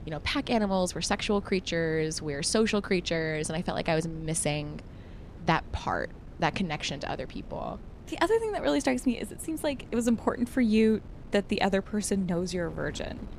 you know pack animals we're sexual creatures we're social creatures and i felt like i was missing that part that connection to other people the other thing that really strikes me is it seems like it was important for you that the other person knows you're a virgin.